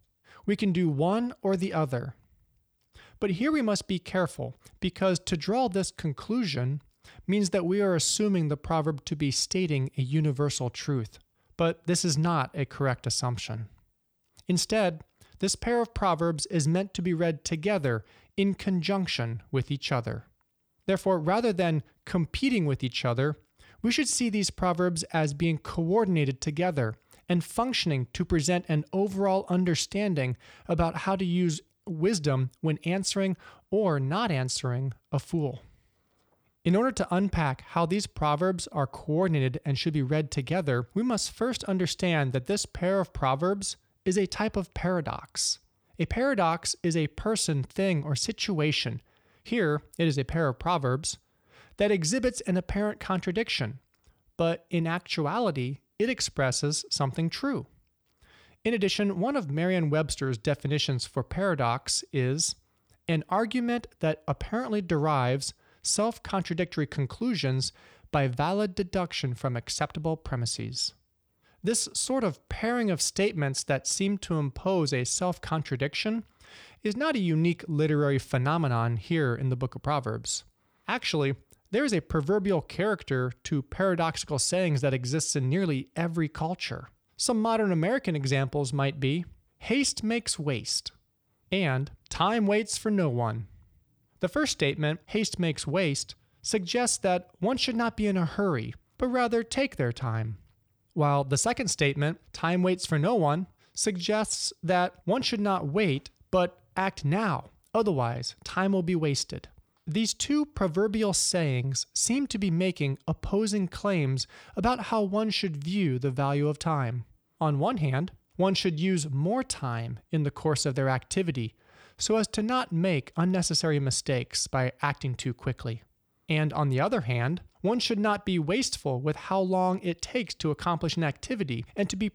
We can do one or the other. But here we must be careful, because to draw this conclusion means that we are assuming the proverb to be stating a universal truth. But this is not a correct assumption. Instead, this pair of proverbs is meant to be read together in conjunction with each other. Therefore, rather than competing with each other, we should see these proverbs as being coordinated together and functioning to present an overall understanding about how to use wisdom when answering or not answering a fool. In order to unpack how these proverbs are coordinated and should be read together, we must first understand that this pair of proverbs is a type of paradox. A paradox is a person, thing, or situation. Here it is a pair of proverbs that exhibits an apparent contradiction but in actuality it expresses something true. In addition, one of Merriam Webster's definitions for paradox is an argument that apparently derives self-contradictory conclusions by valid deduction from acceptable premises. This sort of pairing of statements that seem to impose a self-contradiction is not a unique literary phenomenon here in the book of Proverbs. Actually, there is a proverbial character to paradoxical sayings that exists in nearly every culture. Some modern American examples might be, haste makes waste and time waits for no one. The first statement, haste makes waste, suggests that one should not be in a hurry, but rather take their time. While the second statement, time waits for no one, suggests that one should not wait, but act now, otherwise, time will be wasted. These two proverbial sayings seem to be making opposing claims about how one should view the value of time. On one hand, one should use more time in the course of their activity so as to not make unnecessary mistakes by acting too quickly. And on the other hand, one should not be wasteful with how long it takes to accomplish an activity and to be